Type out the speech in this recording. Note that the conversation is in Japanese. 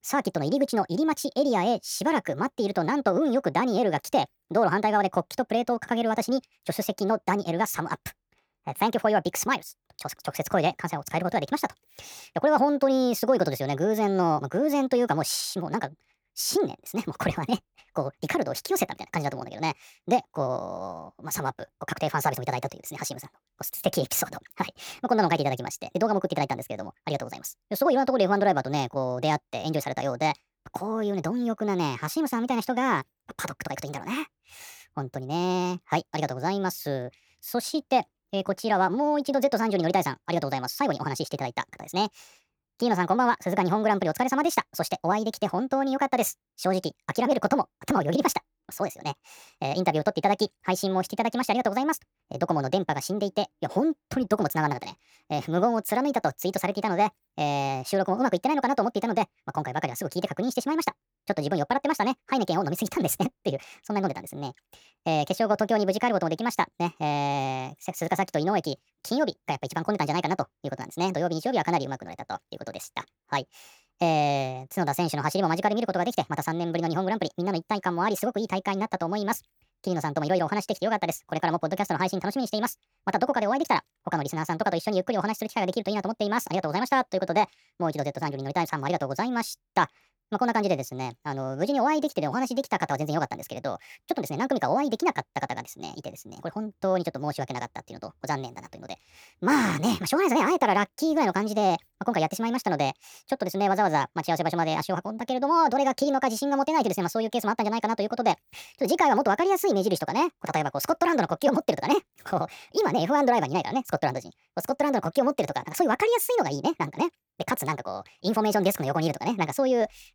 サーキットの入り口の入り待ちエリアへしばらく待っているとなんと運よくダニエルが来て、道路反対側で国旗とプレートを掲げる私に、助手席のダニエルがサムアップ。Thank you for your big smiles. 直接声で関西を使えることができましたと。これは本当にすごいことですよね。偶然の、まあ、偶然というかもう、もうなんか、信念ですね。もうこれはね、こう、リカルドを引き寄せたみたいな感じだと思うんだけどね。で、こう、まあ、サムアップこう。確定ファンサービスもいただいたというですね、ハシムさん。素敵エピソード。はい。まあ、こんなのを書いていただきまして、で、動画も送っていただいたんですけれども、ありがとうございます。すごいいろんなところで F1 ドライバーとね、こう出会ってエンジョイされたようで、こういうね、貪欲なね、ハシムさんみたいな人が、パドックとか行くといいんだろうね。本当にね。はい。ありがとうございます。そして、えー、こちらはもう一度 Z32 乗りたいさん、ありがとうございます。最後にお話ししていただいた方ですね。キリノさん、こんばんは。鈴鹿日本グランプリお疲れ様でした。そしてお会いできて本当に良かったです。正直、諦めることも頭をよぎりました。そうですよね、えー。インタビューを取っていただき、配信もしていただきましてありがとうございます。えー、ドコモの電波が死んでいて、いや、本当にドコモつながんなかったね。えー、無言を貫いたとツイートされていたので、えー、収録もうまくいってないのかなと思っていたので、まあ、今回ばかりはすぐ聞いて確認してしまいました。ちょっと自分酔っ払ってましたねハイネケンを飲みすぎたんですね っていうそんなに飲んでたんですね、えー、決勝後東京に無事帰ることもできましたね、えー。鈴鹿崎と伊能駅金曜日がやっぱ一番混んでたんじゃないかなということなんですね土曜日日曜日はかなりうまく乗れたということでしたはい、えー。角田選手の走りも間近で見ることができてまた三年ぶりの日本グランプリみんなの一体感もありすごくいい大会になったと思いますキリノさんともいろいろお話しできてよかったです。これからもポッドキャストの配信楽しみにしています。またどこかでお会いできたら、他のリスナーさんとかと一緒にゆっくりお話しする機会ができるといいなと思っています。ありがとうございました。ということで、もう一度 z 3に乗りたいさんもありがとうございました。まあ、こんな感じでですね、あの、無事にお会いできて、で、お話できた方は全然よかったんですけれど、ちょっとですね、何組かお会いできなかった方がですね、いてですね、これ本当にちょっと申し訳なかったっていうのと、残念だなというので、まあね、まあしょうがないですよね、会えたらラッキーぐらいの感じで、まあ、今回やってしまいましたので、ちょっとですね、わざわざ待ち合わせ場所まで足を運んだけれども、どれが切るのか自信が持てないというですね、まあそういうケースもあったんじゃないかなということで、ちょっと次回はもっとわかりやすい目印とかね、こう例えばこう、スコットランドの国旗を持ってるとかね、こう、今ね、F1 ドライバーにいないからね、スコットランド人。こうスコットランドの国旗を持ってるとか、なんかそういうわかりやすいのがいいね、なんかね。かつなんかこう、インフォメーションデスクの横にいるとかね。なんかそういう